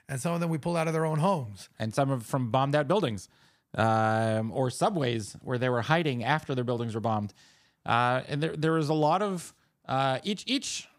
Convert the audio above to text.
and some of them we pulled out of their own homes. And some of them from bombed out buildings, um, or subways where they were hiding after their buildings were bombed. Uh, and there there was a lot of uh, each each